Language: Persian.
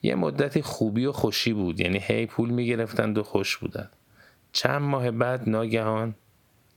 یه مدتی خوبی و خوشی بود یعنی هی پول میگرفتند و خوش بودن چند ماه بعد ناگهان